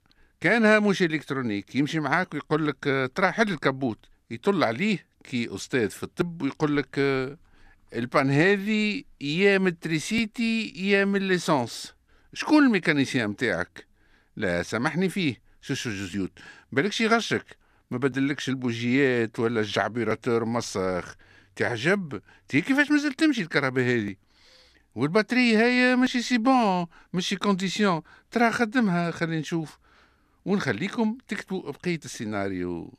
كانها هاموش الكترونيك يمشي معاك ويقول لك ترى حل الكبوت يطل عليه كي استاذ في الطب ويقول لك البان هذي يا من التريسيتي يا من ليسونس شكون الميكانيسيان تاعك؟ لا سمحني فيه شو شو جزيوت بالكش يغشك ما بدلكش البوجيات ولا الجعبيراتور مسخ تعجب تي كيفاش مازال تمشي الكهرباء هذي والباتري هاي مشي سي مشي ماشي كونديسيون ترا خدمها خلينا نشوف ونخليكم تكتبوا بقية السيناريو